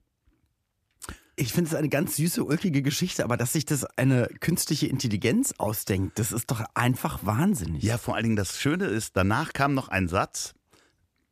Ich finde es eine ganz süße, ulkige Geschichte, aber dass sich das eine künstliche Intelligenz ausdenkt, das ist doch einfach wahnsinnig. Ja, vor allen Dingen das Schöne ist, danach kam noch ein Satz,